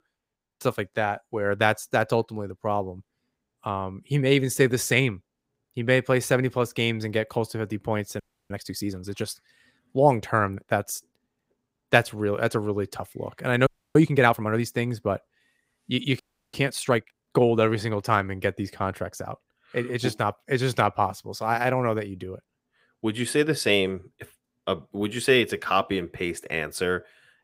stuff like that, where that's that's ultimately the problem. Um, he may even stay the same. He may play 70 plus games and get close to 50 points the next two seasons. It's just long term, that's that's real, that's a really tough look. And I know you can get out from under these things, but you, you can't strike gold every single time and get these contracts out it, it's just not it's just not possible so I, I don't know that you do it would you say the same if a, would you say it's a copy and paste answer